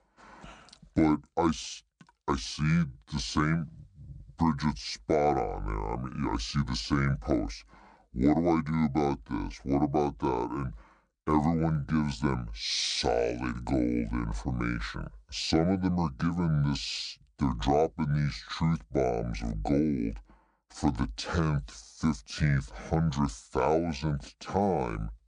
But I, I see the same, Bridget's spot on there. I mean, I see the same post. What do I do about this? What about that? And everyone gives them solid gold information. Some of them are given this, they're dropping these truth bombs of gold for the 10th, 15th, 100,000th time